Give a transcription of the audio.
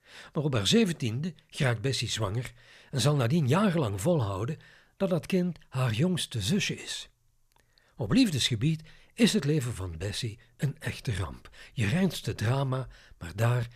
Maar op haar zeventiende gaat Bessie zwanger en zal nadien jarenlang volhouden dat dat kind haar jongste zusje is. Op liefdesgebied is het leven van Bessie een echte ramp, je reinste drama, maar daar